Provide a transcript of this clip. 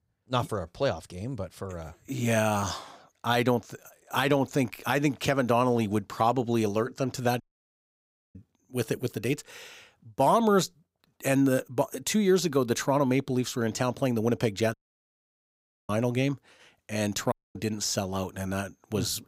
Not for a playoff game, but for a... Yeah, I don't... Th- I don't think I think Kevin Donnelly would probably alert them to that the with it with the dates. Bombers and the 2 years ago the Toronto Maple Leafs were in town playing the Winnipeg Jets final game and Toronto didn't sell out. And that was